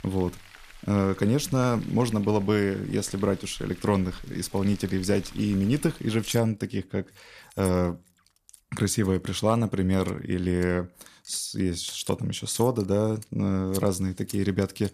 Вот. Конечно, можно было бы, если брать уж электронных исполнителей, взять и именитых, и живчан, таких как «Красивая пришла», например, или есть что там еще, «Сода», да, разные такие ребятки.